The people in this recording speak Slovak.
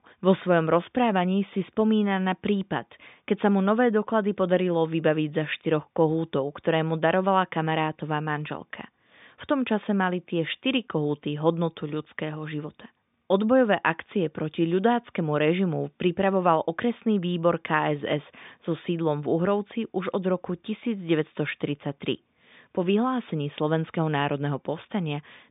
Vo svojom rozprávaní si spomína na prípad, keď sa mu nové doklady podarilo vybaviť za štyroch kohútov, ktoré mu darovala kamarátová manželka. V tom čase mali tie štyri kohúty hodnotu ľudského života. Odbojové akcie proti ľudáckému režimu pripravoval okresný výbor KSS so sídlom v Uhrovci už od roku 1943. Po vyhlásení Slovenského národného povstania